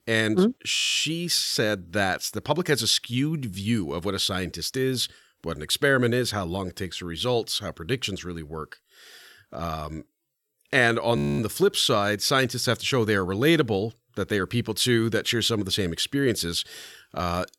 and mm-hmm. she said that the public has a skewed view of what a scientist is, what an experiment is, how long it takes for results, how predictions really work. Um, and on the flip side, scientists have to show they are relatable, that they are people too, that share some of the same experiences. Uh,